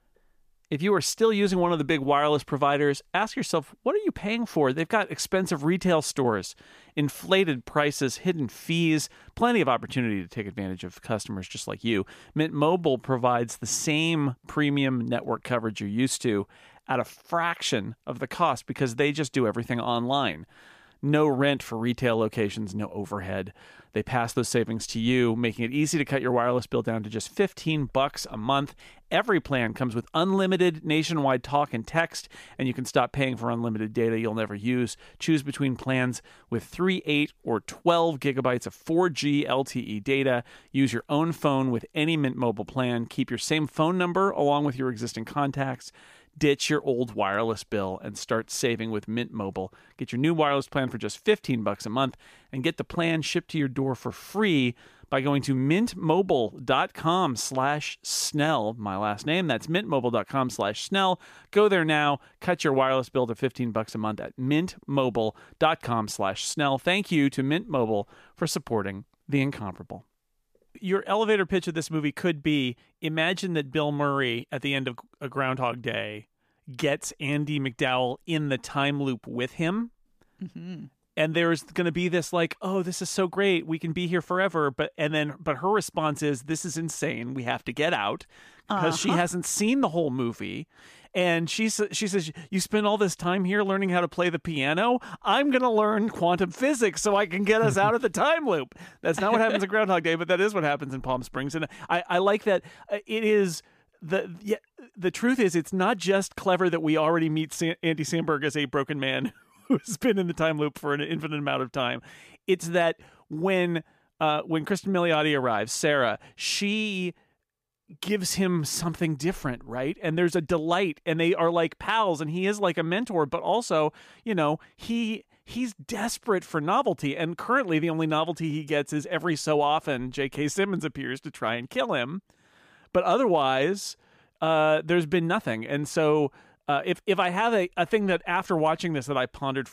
If you are still using one of the big wireless providers, ask yourself what are you paying for? They've got expensive retail stores, inflated prices, hidden fees, plenty of opportunity to take advantage of customers just like you. Mint Mobile provides the same premium network coverage you're used to at a fraction of the cost because they just do everything online no rent for retail locations, no overhead. They pass those savings to you, making it easy to cut your wireless bill down to just 15 bucks a month. Every plan comes with unlimited nationwide talk and text, and you can stop paying for unlimited data you'll never use. Choose between plans with 3, 8, or 12 gigabytes of 4G LTE data. Use your own phone with any Mint Mobile plan, keep your same phone number along with your existing contacts. Ditch your old wireless bill and start saving with Mint Mobile. Get your new wireless plan for just fifteen bucks a month and get the plan shipped to your door for free by going to mintmobile.com slash snell, my last name. That's mintmobile.com slash snell. Go there now, cut your wireless bill to fifteen bucks a month at Mintmobile.com slash Snell. Thank you to Mint Mobile for supporting the incomparable. Your elevator pitch of this movie could be imagine that Bill Murray at the end of a Groundhog Day gets Andy McDowell in the time loop with him. Mhm and there's going to be this like oh this is so great we can be here forever but and then but her response is this is insane we have to get out because uh-huh. she hasn't seen the whole movie and she, she says you spend all this time here learning how to play the piano i'm going to learn quantum physics so i can get us out of the time loop that's not what happens at groundhog day but that is what happens in palm springs and i, I like that it is the The truth is it's not just clever that we already meet andy sandberg as a broken man who has been in the time loop for an infinite amount of time? It's that when uh when Kristen Miliotti arrives, Sarah, she gives him something different, right? And there's a delight, and they are like pals, and he is like a mentor. But also, you know, he he's desperate for novelty. And currently the only novelty he gets is every so often J.K. Simmons appears to try and kill him. But otherwise, uh there's been nothing. And so uh, if if I have a, a thing that after watching this that I pondered